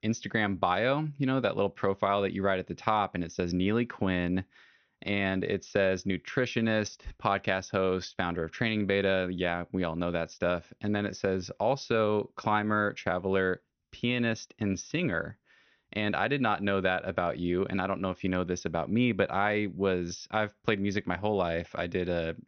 Instagram bio, you know, that little profile that you write at the top, and it says Neely Quinn and it says nutritionist podcast host founder of training beta yeah we all know that stuff and then it says also climber traveler pianist and singer and i did not know that about you and i don't know if you know this about me but i was i've played music my whole life i did a,